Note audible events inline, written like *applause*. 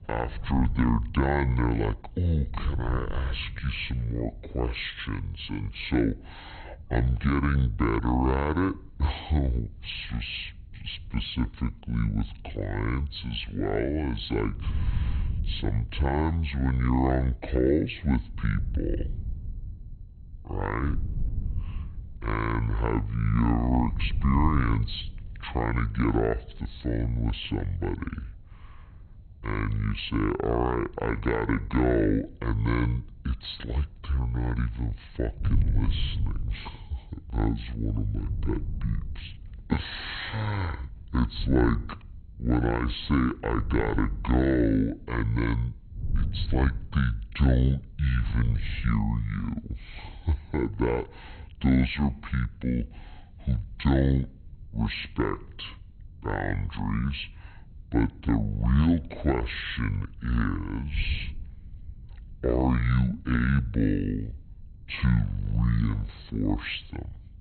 after they're done they're like oh can i ask you some more questions and so i'm getting better at it specifically with clients as well as like sometimes when you're on calls with people right and have you ever experienced trying to get off the phone with somebody and you say all right i got to go and then it's like they're not even fucking listening *laughs* that's one of my pet peeves *laughs* it's like when i say i got to go and then it's like they don't even hear you *laughs* that those are people who don't respect boundaries but the real question is are you able to reinforce them